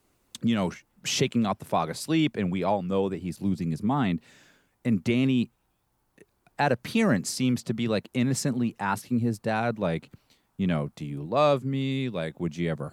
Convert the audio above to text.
you know sh- shaking off the fog of sleep and we all know that he's losing his mind and danny at appearance seems to be like innocently asking his dad like you know, do you love me? Like, would you ever